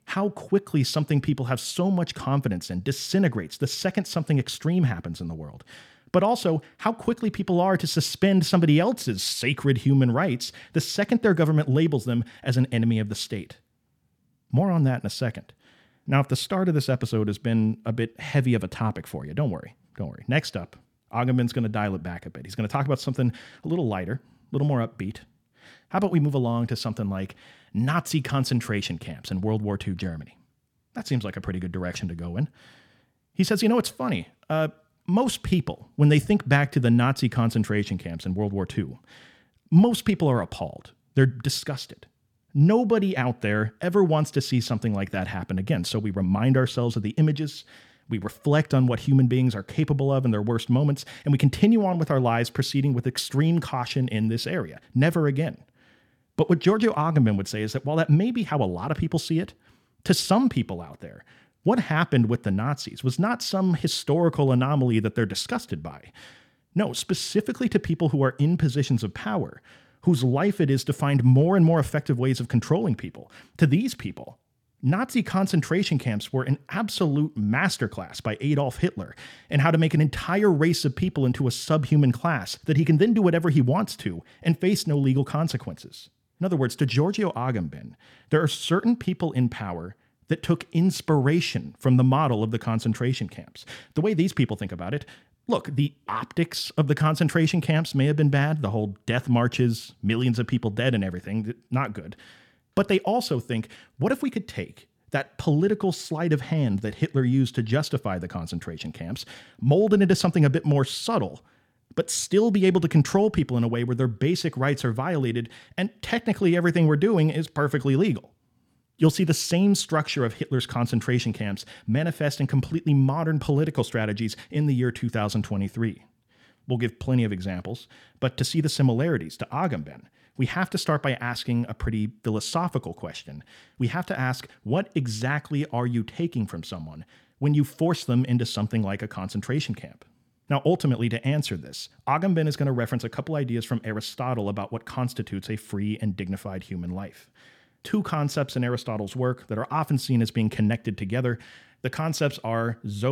how quickly something people have so much confidence in disintegrates the second something extreme happens in the world, but also how quickly people are to suspend somebody else's sacred human rights the second their government labels them as an enemy of the state. More on that in a second. Now, if the start of this episode has been a bit heavy of a topic for you, don't worry. Don't worry. Next up. Augenbin's going to dial it back a bit. He's going to talk about something a little lighter, a little more upbeat. How about we move along to something like Nazi concentration camps in World War II, Germany? That seems like a pretty good direction to go in. He says, you know, it's funny. Uh, most people, when they think back to the Nazi concentration camps in World War II, most people are appalled. They're disgusted. Nobody out there ever wants to see something like that happen again. So we remind ourselves of the images. We reflect on what human beings are capable of in their worst moments, and we continue on with our lives, proceeding with extreme caution in this area. Never again. But what Giorgio Agamben would say is that while that may be how a lot of people see it, to some people out there, what happened with the Nazis was not some historical anomaly that they're disgusted by. No, specifically to people who are in positions of power, whose life it is to find more and more effective ways of controlling people, to these people, Nazi concentration camps were an absolute masterclass by Adolf Hitler in how to make an entire race of people into a subhuman class that he can then do whatever he wants to and face no legal consequences. In other words to Giorgio Agamben, there are certain people in power that took inspiration from the model of the concentration camps. The way these people think about it, look, the optics of the concentration camps may have been bad, the whole death marches, millions of people dead and everything, not good. But they also think, what if we could take that political sleight of hand that Hitler used to justify the concentration camps, mold it into something a bit more subtle, but still be able to control people in a way where their basic rights are violated, and technically everything we're doing is perfectly legal? You'll see the same structure of Hitler's concentration camps manifest in completely modern political strategies in the year 2023. We'll give plenty of examples, but to see the similarities to Agamben, we have to start by asking a pretty philosophical question. We have to ask, what exactly are you taking from someone when you force them into something like a concentration camp? Now, ultimately, to answer this, Agamben is going to reference a couple ideas from Aristotle about what constitutes a free and dignified human life. Two concepts in Aristotle's work that are often seen as being connected together the concepts are